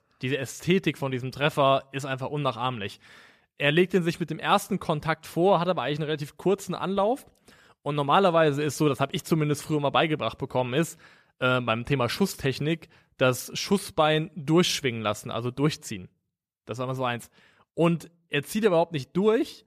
diese Ästhetik von diesem Treffer ist einfach unnachahmlich. Er legt ihn sich mit dem ersten Kontakt vor, hat aber eigentlich einen relativ kurzen Anlauf. Und normalerweise ist so, das habe ich zumindest früher mal beigebracht bekommen, ist äh, beim Thema Schusstechnik, das Schussbein durchschwingen lassen, also durchziehen. Das war mal so eins. Und er zieht überhaupt nicht durch.